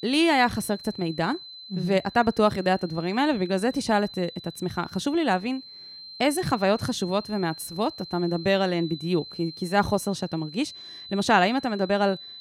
לי היה חסר קצת מידע, mm-hmm. ואתה בטוח יודע את הדברים האלה, ובגלל זה תשאל את, את עצמך. חשוב לי להבין... איזה חוויות חשובות ומעצבות אתה מדבר עליהן בדיוק, כי, כי זה החוסר שאתה מרגיש? למשל, האם אתה מדבר על